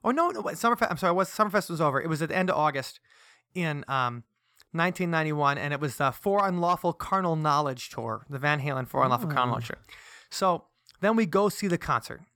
Oh, no, no, Summerfest. I'm sorry. Summerfest was over. It was at the end of August in. Um, 1991, and it was the Four Unlawful Carnal Knowledge Tour, the Van Halen Four Unlawful, oh. Four Unlawful Carnal Knowledge oh. Tour. So then we go see the concert,